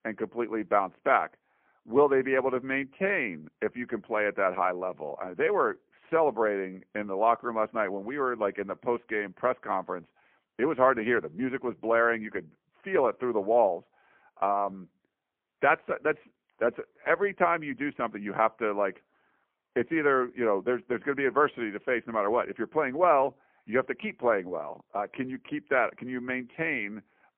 and completely bounced back. Will they be able to maintain if you can play at that high level? Uh, they were celebrating in the locker room last night when we were like in the post game press conference. It was hard to hear. The music was blaring. You could feel it through the walls. Um, that's that's that's every time you do something, you have to like. It's either, you know, there's, there's going to be adversity to face no matter what. If you're playing well, you have to keep playing well. Uh, can you keep that? Can you maintain